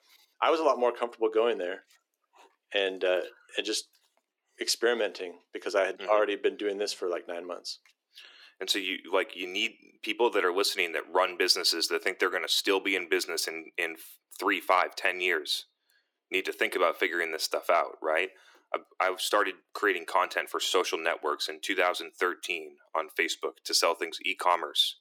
I was a lot more comfortable going there, and uh, and just experimenting because i had mm-hmm. already been doing this for like nine months and so you like you need people that are listening that run businesses that think they're going to still be in business in in three five ten years need to think about figuring this stuff out right I, i've started creating content for social networks in 2013 on facebook to sell things e-commerce